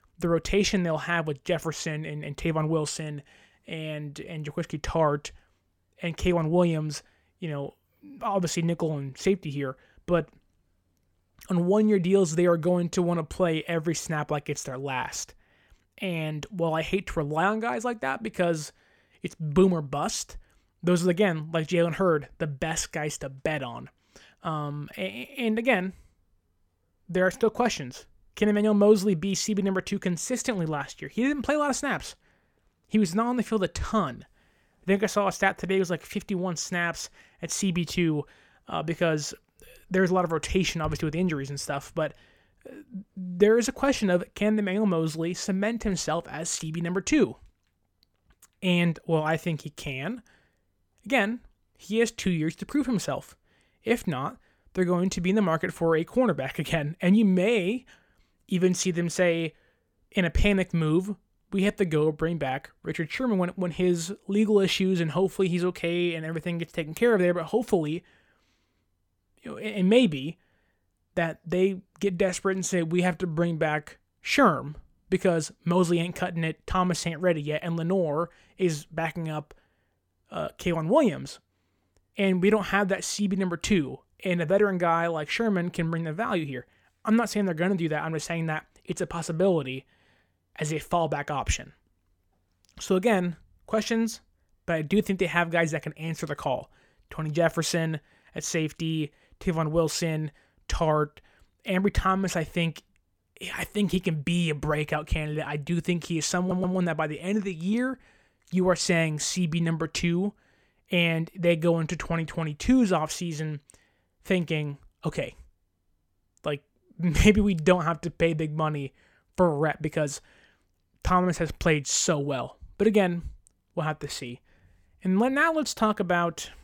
the rotation they'll have with Jefferson and, and Tavon Wilson and, and Jokowski Tart and Kwan Williams, you know, obviously nickel and safety here, but on one year deals, they are going to want to play every snap like it's their last. And while I hate to rely on guys like that because it's boom or bust, those are again, like Jalen Hurd, the best guys to bet on. Um, And again, there are still questions. Can Emmanuel Mosley be CB number two consistently last year? He didn't play a lot of snaps, he was not on the field a ton. I think I saw a stat today, it was like 51 snaps at CB two because there's a lot of rotation, obviously, with injuries and stuff. But there is a question of can the manual Mosley cement himself as CB number two? And well I think he can. Again, he has two years to prove himself. If not, they're going to be in the market for a cornerback again. And you may even see them say, in a panic move, we have to go bring back Richard Sherman when when his legal issues and hopefully he's okay and everything gets taken care of there, but hopefully you know, it, it may be that they get desperate and say, we have to bring back Sherm because Mosley ain't cutting it, Thomas ain't ready yet, and Lenore is backing up uh, Ka1 Williams. And we don't have that CB number two. And a veteran guy like Sherman can bring the value here. I'm not saying they're going to do that. I'm just saying that it's a possibility as a fallback option. So again, questions, but I do think they have guys that can answer the call. Tony Jefferson at safety, Tavon Wilson, Tart. Ambry Thomas, I think I think he can be a breakout candidate. I do think he is someone that by the end of the year you are saying CB number two and they go into 2022's off offseason thinking, okay, like maybe we don't have to pay big money for a rep because Thomas has played so well. But again, we'll have to see. And now let's talk about